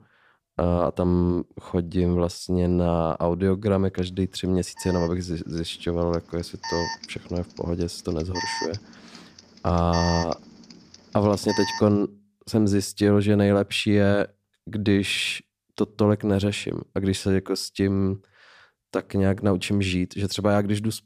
a tam chodím vlastně na audiogramy každý tři měsíce, jenom abych zjišťoval, jako jestli to všechno je v pohodě, jestli to nezhoršuje. A, a vlastně teď jsem zjistil, že nejlepší je, když to tolik neřeším, a když se jako s tím tak nějak naučím žít. Že třeba já, když jdu